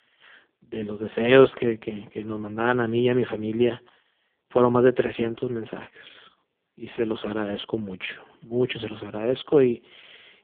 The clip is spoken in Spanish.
de los deseos que, que, que nos mandaban a mí y a mi familia. Fueron más de 300 mensajes y se los agradezco mucho, mucho se los agradezco y